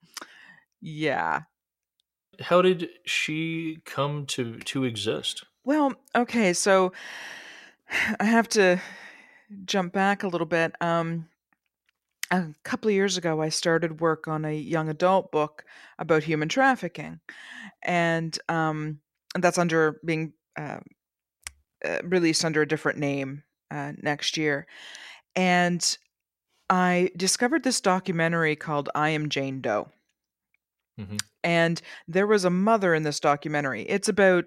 yeah, how did she come to to exist? Well, okay, so I have to jump back a little bit. Um, a couple of years ago, I started work on a young adult book about human trafficking, and, um, and that's under being uh, uh, released under a different name uh, next year. And I discovered this documentary called "I am Jane Doe." Mm-hmm. And there was a mother in this documentary. It's